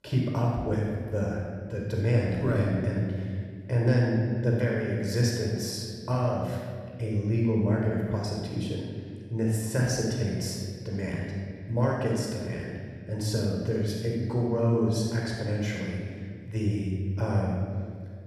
keep up with the the demand and, right. and and and then the very existence of a legal market of prostitution necessitates demand, markets demand. And so there's it grows exponentially the um